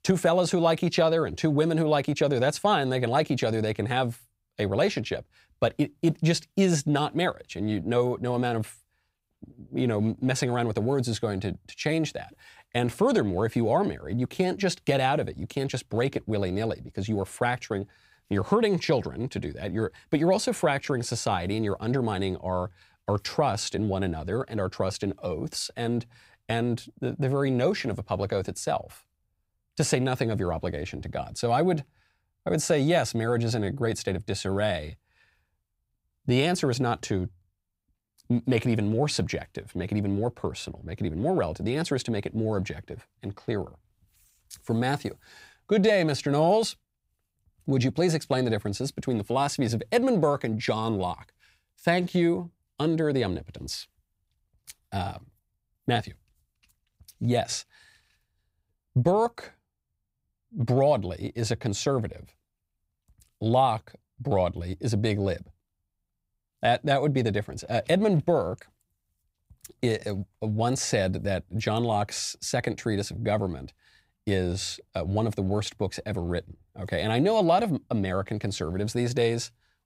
two fellows who like each other and two women who like each other, that's fine. They can like each other. They can have a relationship but it, it just is not marriage and you know no amount of you know messing around with the words is going to, to change that and furthermore if you are married you can't just get out of it you can't just break it willy-nilly because you are fracturing you're hurting children to do that you're but you're also fracturing society and you're undermining our our trust in one another and our trust in oaths and and the, the very notion of a public oath itself to say nothing of your obligation to god so i would i would say yes marriage is in a great state of disarray the answer is not to make it even more subjective make it even more personal make it even more relative the answer is to make it more objective and clearer from matthew good day mr knowles would you please explain the differences between the philosophies of edmund burke and john locke thank you under the omnipotence uh, matthew yes burke Broadly is a conservative. Locke broadly is a big lib. That, that would be the difference. Uh, Edmund Burke it, it once said that John Locke's Second Treatise of Government is uh, one of the worst books ever written. Okay, and I know a lot of American conservatives these days